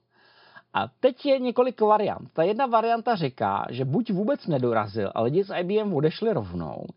A teď je několik variant. Ta jedna varianta říká, že buď vůbec nedorazil a lidi z IBM odešli rovnou.